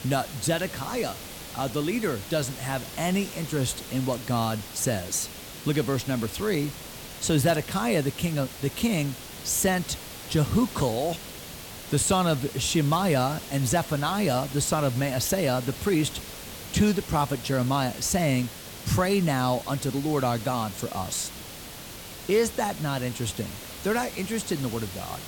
Not Zedekiah, uh, the leader, doesn't have any interest in what God says. Look at verse number three. So Zedekiah, the king, of, the king sent Jehuquel, the son of Shemaiah, and Zephaniah, the son of Maaseiah, the priest, to the prophet Jeremiah, saying, "Pray now unto the Lord our God for us." Is that not interesting? They're not interested in the Word of God.